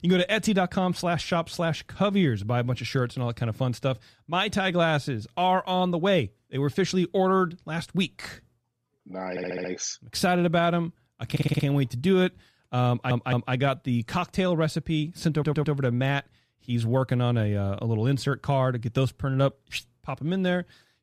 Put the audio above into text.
you can go to etsy.com slash shop slash coviers buy a bunch of shirts and all that kind of fun stuff my tie glasses are on the way they were officially ordered last week nice I'm excited about them i can't wait to do it um, I got the cocktail recipe sent over to Matt. He's working on a, uh, a little insert card to get those printed up, pop them in there,